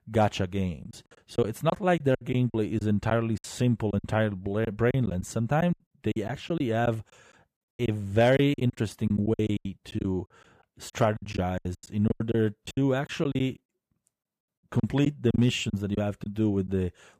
gacha games. So it's not like their gameplay is entirely simple, entirely brainless. Sometimes they actually have a very interesting way to strategize in order to actually complete the missions that you have to do with the